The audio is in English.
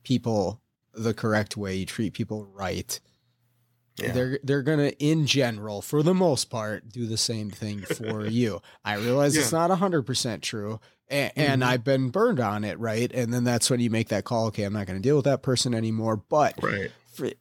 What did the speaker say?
people the correct way, you treat people right, yeah. they're they're going to in general for the most part do the same thing for you. I realize yeah. it's not 100% true and, and mm-hmm. I've been burned on it, right? And then that's when you make that call, okay, I'm not going to deal with that person anymore, but right